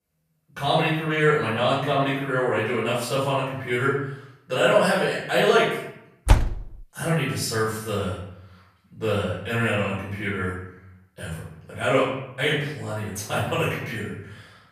comedy career and my non comedy career where I do enough stuff on a computer that I don't have, I like, I don't need to surf the the internet on a computer ever. Like, I don't, I get plenty of time on a computer.